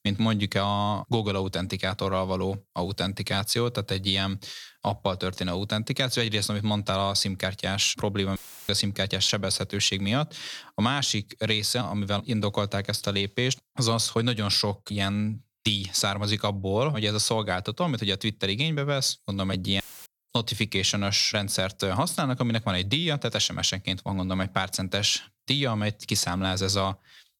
mint mondjuk a Google autentikátorral való autentikáció, tehát egy ilyen appal történő autentikáció. Egyrészt, amit mondtál a szimkártyás probléma meg a szimkártyás sebezhetőség miatt. A másik része, amivel indokolták ezt a lépést, az az, hogy nagyon sok ilyen díj származik abból, hogy ez a szolgáltató, amit ugye a Twitter igénybe vesz, mondom egy ilyen notification rendszert használnak, aminek van egy díja, tehát SMS-enként van gondolom egy párcentes díja, amit kiszámláz ez a,